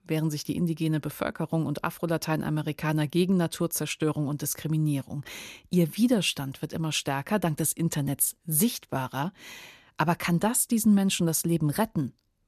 wehren sich die indigene Bevölkerung und Afro-Lateinamerikaner gegen Naturzerstörung und Diskriminierung. Ihr Widerstand wird immer stärker, dank des Internets sichtbarer. Aber kann das diesen Menschen das Leben retten?